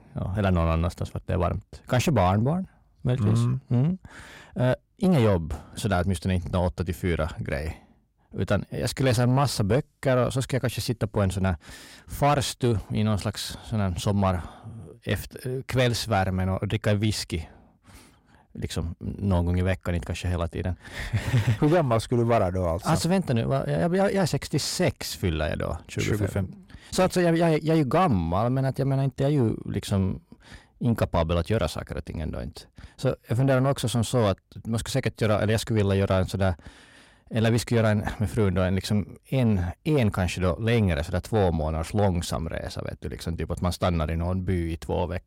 Ja, eller någon annanstans, för att det är varmt. Kanske barnbarn, möjligtvis. Mm. Mm. Uh, Inga jobb. Sådär åtminstone inte någon 8 4 grej. Utan jag skulle läsa en massa böcker och så skulle jag kanske sitta på en sån här... farstu i någon slags sån sommar... Kvällsvärmen och dricka en whisky. Liksom någon gång i veckan, inte kanske hela tiden. Hur gammal skulle du vara då? Alltså, alltså vänta nu. Jag, jag är 66 fyller jag då. 25. 25. Så alltså jag, jag, jag är ju gammal. Men att jag menar inte, jag är ju liksom inkapabel att göra saker och ting ändå inte. Så jag funderar nog också som så att – man ska säkert göra, eller jag skulle vilja göra en sådär – eller vi skulle göra en, med frun då en liksom en, – en kanske då längre sådär två månaders långsam resa vet du. Liksom, typ att man stannar i någon by i två